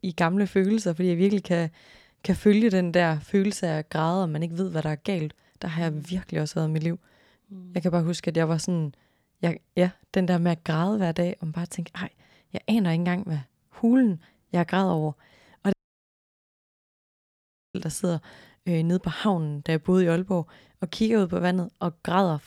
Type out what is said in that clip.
i gamle følelser, fordi jeg virkelig kan kan følge den der følelse af at græde, og man ikke ved, hvad der er galt. Der har jeg virkelig også været i mit liv. Mm. Jeg kan bare huske, at jeg var sådan, jeg, ja, den der med at græde hver dag, og bare tænke, ej, jeg aner ikke engang, hvad hulen jeg græder over. Og selv, der sidder øh, nede på havnen, da jeg boede i Aalborg, og kigger ud på vandet, og græder,